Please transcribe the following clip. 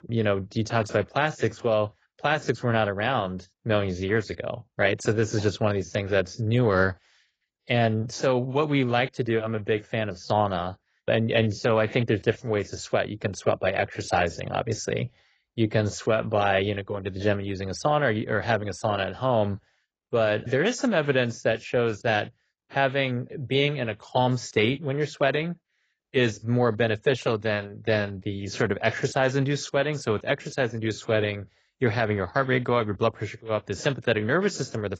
you know detoxify plastics well. Plastics were not around millions of years ago, right? So this is just one of these things that's newer. And so what we like to do, I'm a big fan of sauna. and and so I think there's different ways to sweat. You can sweat by exercising, obviously. You can sweat by you know, going to the gym and using a sauna or, or having a sauna at home. But there is some evidence that shows that having being in a calm state when you're sweating is more beneficial than than the sort of exercise induced sweating. So with exercise induced sweating, you're having your heart rate go up, your blood pressure go up, the sympathetic nervous system or the